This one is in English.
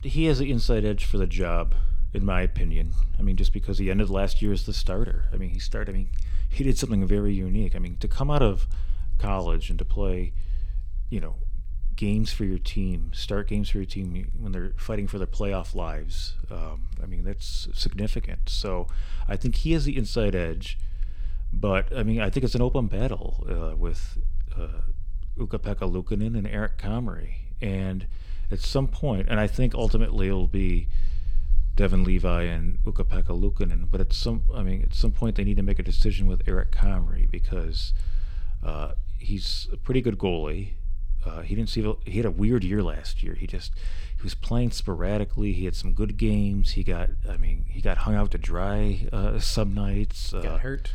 He has the inside edge for the job, in my opinion. I mean, just because he ended last year as the starter. I mean, he started, I mean, he did something very unique. I mean, to come out of college and to play, you know, games for your team, start games for your team when they're fighting for their playoff lives, um, I mean, that's significant. So I think he has the inside edge, but I mean, I think it's an open battle uh, with uh, Uka Pekka Lukanen and Eric Comrie. And at some point, and I think ultimately it'll be Devin Levi and Lukanen, But at some, I mean, at some point they need to make a decision with Eric Comrie because uh, he's a pretty good goalie. Uh, he didn't see he had a weird year last year. He just he was playing sporadically. He had some good games. He got I mean he got hung out to dry uh, some nights. Got uh, hurt.